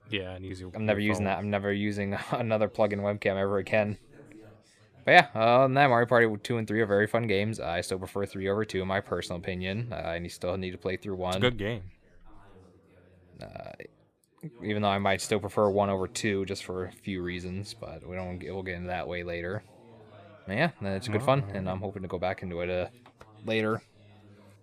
Yeah, an easy I'm never using that. I'm never using another plugin webcam ever again. But yeah, that Mario Party two and three are very fun games. I still prefer three over two, in my personal opinion. And you still need to play through one. It's a good game. Uh, even though I might still prefer one over two, just for a few reasons. But we don't. We'll get into that way later. But yeah, it's good oh. fun, and I'm hoping to go back into it uh, later.